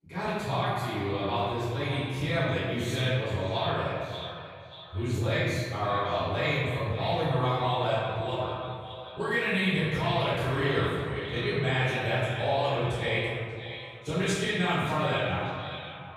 gotta talk to you about this lady Kim that you said was a lard ass, whose legs are uh, lame from hauling around all that blubber. We're going to need to call it a career for you. Can you imagine if that's all it would take? So I'm just getting out in front of that now.